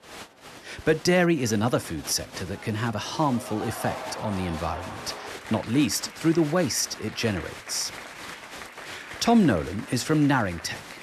But dairy is another food sector that can have a harmful effect on the environment, not least through the waste it generates. Tom Nolan is from Naringtech,